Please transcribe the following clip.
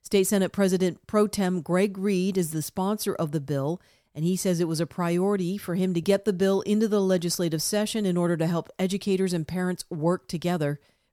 State Senate President Pro Tem Greg Reed is the sponsor of the bill. And he says it was a priority for him to get the bill into the legislative session in order to help educators and parents work together.